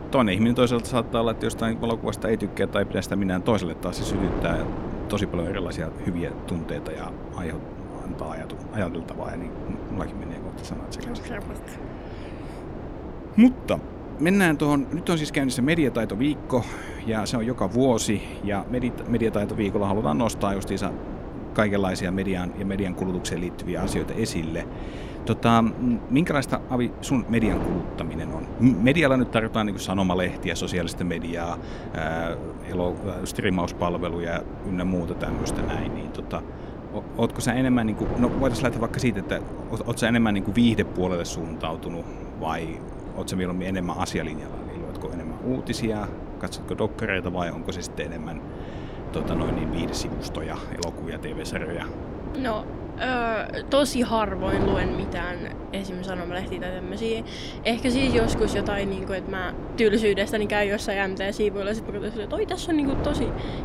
toinen ihminen toisaalta saattaa olla, että jostain valokuvasta ei tykkää tai ei pidä sitä minään. Toiselle taas se sytyttää tosi paljon erilaisia hyviä tunteita ja aiheut, antaa ajat, ajateltavaa. Ja niin mullakin menee kohta sanat sekä. Mutta mennään tuohon, nyt on siis käynnissä mediataitoviikko ja se on joka vuosi ja mediataitoviikolla halutaan nostaa just kaikenlaisia median ja median kulutukseen liittyviä asioita esille. Tota, minkälaista sun median kuluttaminen on? Medialla nyt tarjotaan niin sanomalehtiä, sosiaalista mediaa, ää, ynnä muuta tämmöistä näin, niin tota, Ootko sä enemmän, niin kuin, no voitaisiin lähteä vaikka siitä, että oletko enemmän niin kuin, viihdepuolelle suuntautunut vai oletko mieluummin enemmän asialinjalla, eli luetko enemmän uutisia, katsotko dokkareita vai onko se sitten enemmän tuota noin, niin viihdesivustoja, elokuvia, tv-sarjoja? No öö, tosi harvoin luen mitään esimerkiksi sanomalehtiä tai tämmöisiä. Ehkä siis joskus jotain, niin kuin, että mä tylsyydestäni käyn jossain MT-sivuilla ja sitten mä katsoin, että oi tässä on niin kuin, tosi